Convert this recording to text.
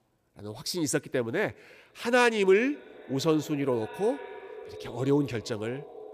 확신이 있었기 때문에 하나님을 우선순위로 놓고 이렇게 어려운 결정을